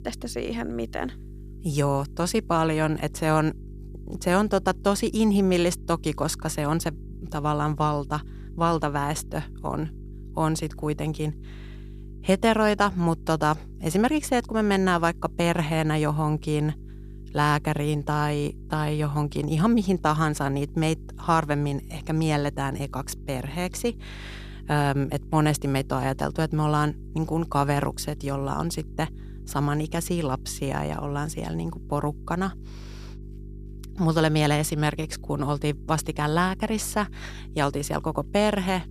siihen, miten? Joo, tosi paljon. Et se on, se on tota tosi inhimillistä toki, koska se on se tavallaan valta, valtaväestö on, on sit kuitenkin heteroita, mutta tota, esimerkiksi se, että kun me mennään vaikka perheenä johonkin lääkäriin tai, tai johonkin ihan mihin tahansa, niin meitä harvemmin ehkä mielletään ekaksi perheeksi, ähm, että monesti meitä on ajateltu, että me ollaan niin kuin kaverukset, jolla on sitten samanikäisiä lapsia ja ollaan siellä niin kuin porukkana. tulee mieleen esimerkiksi kun oltiin vastikään lääkärissä ja oltiin siellä koko perhe,